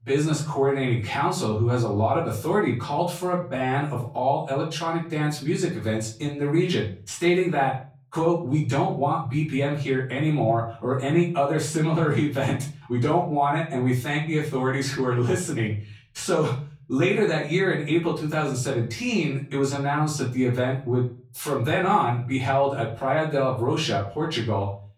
business coordinating council who has a lot of authority called for a ban of all electronic dance music events in the region stating that quote we don't want bpm here anymore or any other similar event we don't want it and we thank the authorities who are listening so later that year in April 2017 it was announced that the event would from then on be held at Praia del Rocha Portugal